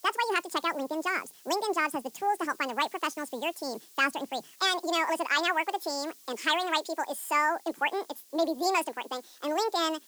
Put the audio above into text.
That's why you have to check out LinkedIn Jobs. LinkedIn Jobs has the tools to help find the right professionals for your team faster and free. And, you know, Elizabeth, I now work with a team. And hiring the right people is so important. It's maybe the most important thing. And LinkedIn